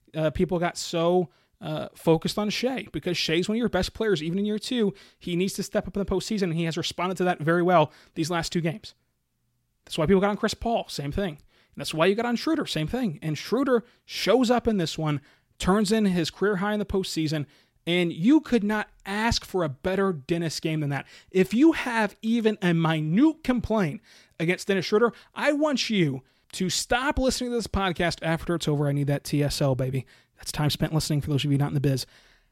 uh, people got so uh, focused on Shay because Shea's one of your best players, even in year two. He needs to step up in the postseason, and he has responded to that very well these last two games. That's why people got on Chris Paul. Same thing. And that's why you got on Schroeder. Same thing. And Schroeder shows up in this one, turns in his career high in the postseason, and you could not ask for a better Dennis game than that. If you have even a minute complaint against Dennis Schroeder, I want you to stop listening to this podcast after it's over. I need that TSL, baby. That's time spent listening for those of you not in the biz.